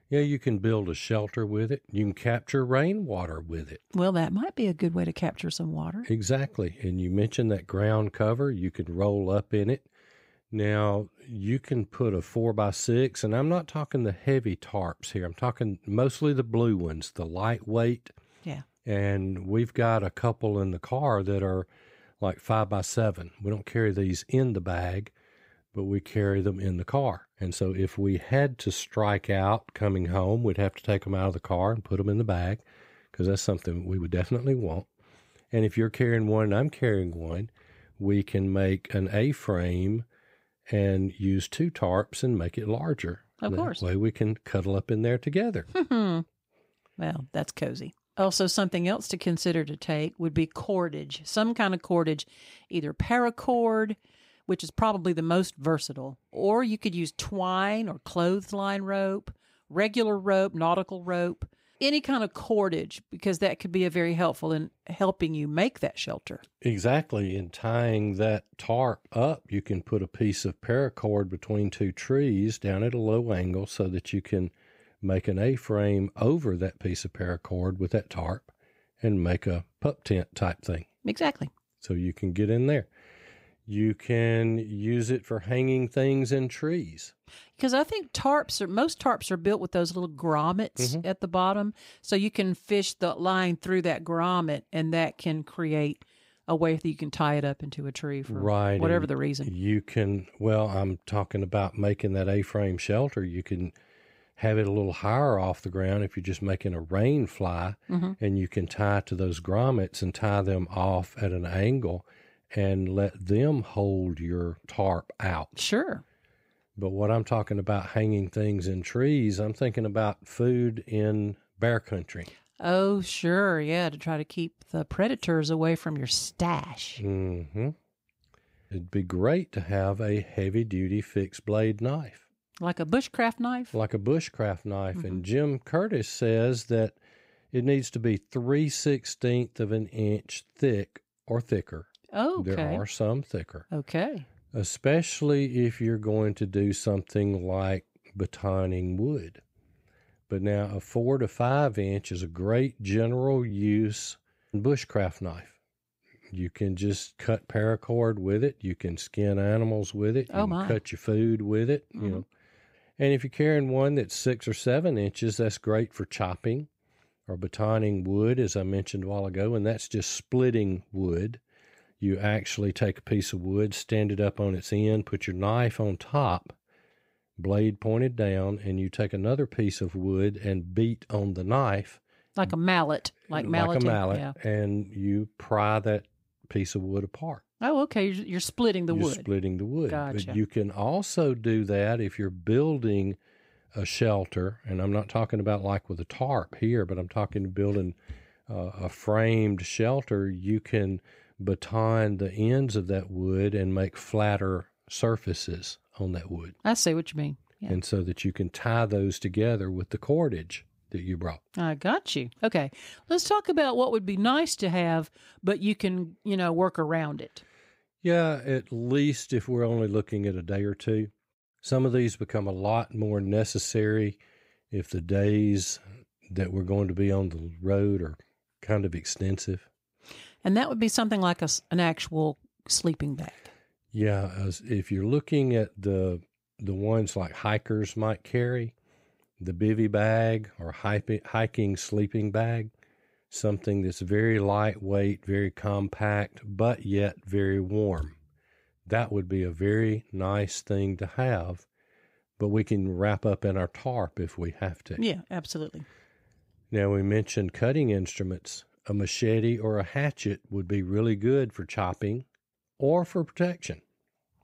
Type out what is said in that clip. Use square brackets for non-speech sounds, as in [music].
Yeah, you can build a shelter with it. You can capture rainwater with it. Well, that might be a good way to capture some water. Exactly. And you mentioned that ground cover, you could roll up in it. Now, you can put a four by six, and I'm not talking the heavy tarps here. I'm talking mostly the blue ones, the lightweight. Yeah. And we've got a couple in the car that are like five by seven. We don't carry these in the bag, but we carry them in the car. And so, if we had to strike out coming home, we'd have to take them out of the car and put them in the bag because that's something we would definitely want. And if you're carrying one and I'm carrying one, we can make an A frame and use two tarps and make it larger. Of that course. way we can cuddle up in there together. [laughs] well, that's cozy. Also, something else to consider to take would be cordage, some kind of cordage, either paracord which is probably the most versatile. Or you could use twine or clothesline rope, regular rope, nautical rope, any kind of cordage because that could be a very helpful in helping you make that shelter. Exactly in tying that tarp up, you can put a piece of paracord between two trees down at a low angle so that you can make an A-frame over that piece of paracord with that tarp and make a pup tent type thing. Exactly. So you can get in there. You can use it for hanging things in trees. Because I think tarps are, most tarps are built with those little grommets mm-hmm. at the bottom. So you can fish the line through that grommet and that can create a way that you can tie it up into a tree for right, whatever the reason. You can, well, I'm talking about making that A frame shelter. You can have it a little higher off the ground if you're just making a rain fly mm-hmm. and you can tie it to those grommets and tie them off at an angle. And let them hold your tarp out. Sure. But what I'm talking about hanging things in trees, I'm thinking about food in bear country. Oh, sure. Yeah. To try to keep the predators away from your stash. Mm-hmm. It'd be great to have a heavy duty fixed blade knife, like a bushcraft knife. Like a bushcraft knife. Mm-hmm. And Jim Curtis says that it needs to be 316th of an inch thick or thicker oh okay. there are some thicker okay especially if you're going to do something like batoning wood but now a four to five inch is a great general use bushcraft knife you can just cut paracord with it you can skin animals with it oh, you can my. cut your food with it mm-hmm. you know? and if you're carrying one that's six or seven inches that's great for chopping or batoning wood as i mentioned a while ago and that's just splitting wood you actually take a piece of wood, stand it up on its end, put your knife on top, blade pointed down, and you take another piece of wood and beat on the knife like a mallet, and, like mallet, like a mallet, yeah. and you pry that piece of wood apart. Oh, okay, you're splitting the you're wood. Splitting the wood. Gotcha. But you can also do that if you're building a shelter, and I'm not talking about like with a tarp here, but I'm talking to building a framed shelter. You can. Baton the ends of that wood and make flatter surfaces on that wood. I see what you mean. Yeah. And so that you can tie those together with the cordage that you brought. I got you. Okay. Let's talk about what would be nice to have, but you can, you know, work around it. Yeah. At least if we're only looking at a day or two, some of these become a lot more necessary if the days that we're going to be on the road are kind of extensive and that would be something like a, an actual sleeping bag. Yeah, as if you're looking at the the ones like hikers might carry, the bivy bag or hiking sleeping bag, something that's very lightweight, very compact, but yet very warm. That would be a very nice thing to have, but we can wrap up in our tarp if we have to. Yeah, absolutely. Now we mentioned cutting instruments a machete or a hatchet would be really good for chopping, or for protection.